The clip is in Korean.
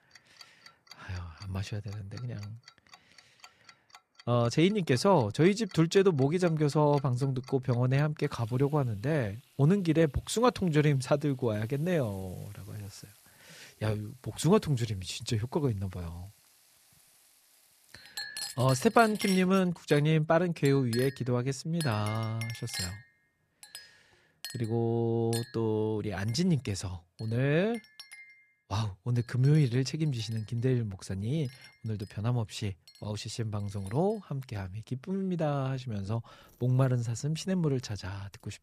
아휴 안 마셔야 되는데 그냥 어, 제이님께서, 저희 집 둘째도 목이 잠겨서 방송 듣고 병원에 함께 가보려고 하는데, 오는 길에 복숭아 통조림 사들고 와야겠네요. 라고 하셨어요. 야, 복숭아 통조림이 진짜 효과가 있나 봐요. 어, 스테판 킴님은 국장님 빠른 개요 위에 기도하겠습니다. 하셨어요. 그리고 또 우리 안지님께서 오늘, 와우, 오늘 금요일을 책임지시는 김대일 목사님 오늘도 변함없이 아우씨 씨 방송으로 함께함이 기쁨입니다. 하시면서 목마른 사슴 시냇물을 찾아 듣고